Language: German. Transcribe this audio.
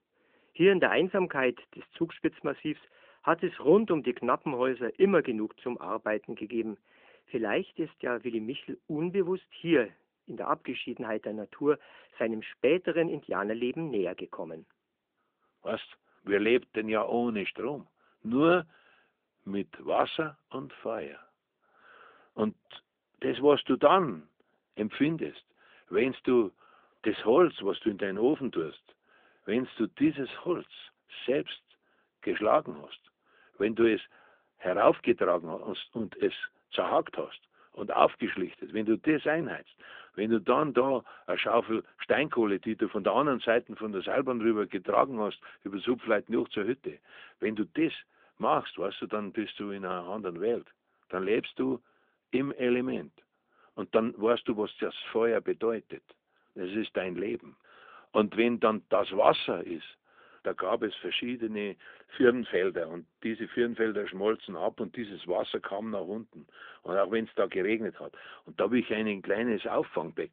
Hier in der Einsamkeit des Zugspitzmassivs hat es rund um die Knappenhäuser immer genug zum Arbeiten gegeben. Vielleicht ist ja Willi Michel unbewusst hier in der Abgeschiedenheit der Natur seinem späteren Indianerleben näher gekommen. Was? Wir lebten ja ohne Strom, nur mit Wasser und Feuer. Und das, was du dann empfindest, wennst du das Holz, was du in deinen Ofen tust, wennst du dieses Holz selbst geschlagen hast, wenn du es heraufgetragen hast und es zerhackt hast und aufgeschlichtet, wenn du das einheizt, wenn du dann da eine Schaufel Steinkohle, die du von der anderen Seite von der Seilbahn rüber getragen hast, über Subflaten hoch zur Hütte, wenn du das machst, weißt du, dann bist du in einer anderen Welt. Dann lebst du im Element und dann weißt du, was das Feuer bedeutet. Es ist dein Leben. Und wenn dann das Wasser ist. Da gab es verschiedene Firnfelder und diese Firnfelder schmolzen ab und dieses Wasser kam nach unten. Und auch wenn es da geregnet hat. Und da habe ich ein kleines